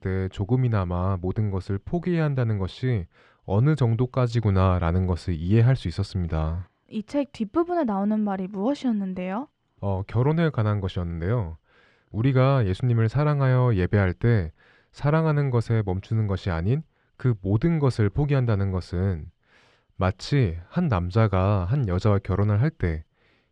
조금이나마 모든 것을 포기해야 한다는 것이 어느 정도까지구나라는 것을 이해할 수 있었습니다. 이책 뒷부분에 나오는 말이 무엇이었는데요? 어, 결혼에 관한 것이었는데요. 우리가 예수님을 사랑하여 예배할 때 사랑하는 것에 멈추는 것이 아닌 그 모든 것을 포기한다는 것은 마치 한 남자가 한 여자와 결혼을